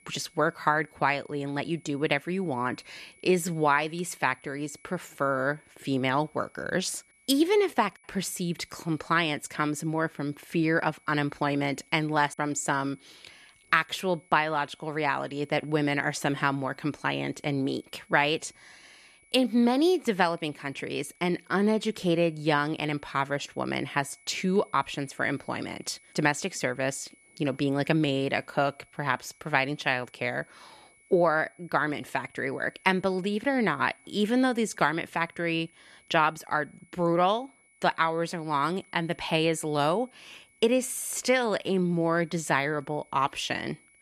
just work hard quietly and let you do whatever you want is why these factories prefer female workers. Even if that perceived compliance comes more from fear of unemployment and less from some actual biological reality that women are somehow more compliant and meek, right? In many developing countries, an uneducated, young, and impoverished woman has two options for employment domestic service, you know, being like a maid, a cook, perhaps providing childcare, or garment factory work. And believe it or not, even though these garment factory jobs are brutal, the hours are long, and the pay is low, it is still a more desirable option